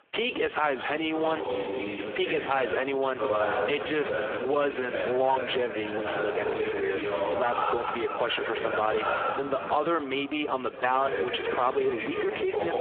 peak as high as anyone, peak as high as anyone. It just wasn't longevity when you look at his career. So that's going to be a question for somebody. Then the other maybe on the ballot, which is probably a weaker case than